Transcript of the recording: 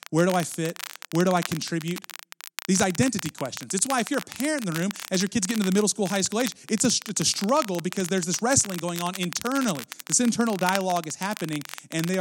Where do I fit? Where do I contribute?" These identity questions. It's why, if you're a parent in the room, as your kids get into the middle school, high school age, it's a, it's a struggle because there's this wrestling going on internally. This internal dialogue is happening, and they